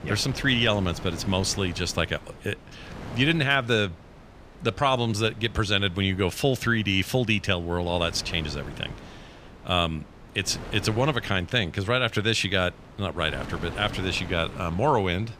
there's some three D elements, but it's mostly just like a. It, you didn't have the the problems that get presented when you go full three D, full detailed world. All that changes everything. Um, it's it's a one of a kind thing because right after this, you got not right after, but after this, you got uh, Morrowind,